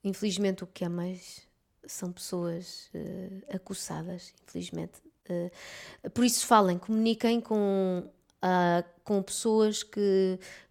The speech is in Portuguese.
infelizmente o que é mais são pessoas uh, acusadas, infelizmente, uh, por isso falem, comuniquem com, uh, com pessoas que,